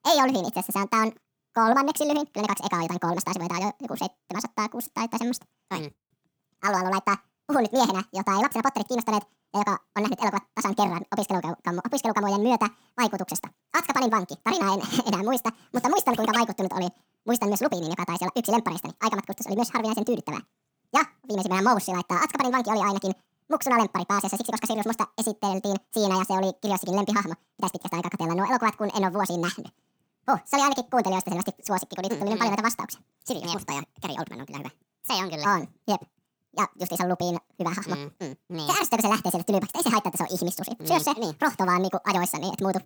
Ei ole lyhin itse asiassa. On, Tämä on kolmanneksi lyhin. Kyllä ne kaksi ekaa on jotain kolmesta se voi Tämä on jo joku 700-600 tai jotain semmoista. Mm. Allu Allu laittaa Puhun nyt miehenä, jota ei lapsena potterit kiinnostaneet ja joka on nähnyt elokuvat tasan kerran opiskelukamojen myötä vaikutuksesta. Atskapanin vanki. Tarinaa en enää muista, mutta muistan kuinka vaikuttunut olin. Muistan myös Lupinin, joka taisi olla yksi lemppareistani. Aikamatkustus oli myös harvinaisen tyydyttävää. Ja viimeisimmänä Moussi laittaa. Atskapanin vanki oli ainakin. Muksuna lemppari pääasiassa siksi, koska Sirius Musta esiteltiin siinä ja se oli lempi lempihahmo. Pitäisi pitkästä aikaa katella nuo elokuvat, kun en ole vuosiin nähnyt. Huh, se oli ainakin kuuntelijoista selvästi suosikki, kun niitä mm, tuli mm. niin paljon noita vastauksia. Sirius jep. Musta ja Carrie Oldman on kyllä hyvä. Se on kyllä. On, jep. Ja justiinsa Lupin hyvä hahmo. Mm, mm. Niin. Se ärsyttää, kun se lähtee sieltä tylypahkasta. Ei se haittaa, että se on ihmissusi. Syö niin. se, se niin. rohto vaan niin kuin ajoissa, niin että muutu